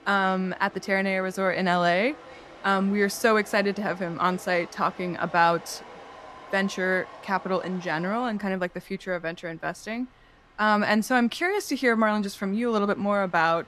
um, at the Terranea Resort in LA. Um, we are so excited to have him on site talking about venture capital in general and kind of like the future of venture investing. Um, and so I'm curious to hear Marlon just from you a little bit more